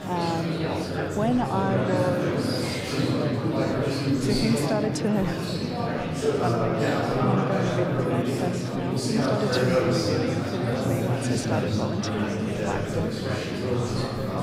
Um, when I was. So things started to. Funnily enough, I'm going to go on a bit of a love fest now. Things started to really, really improve for me once I started volunteering with Black Dog.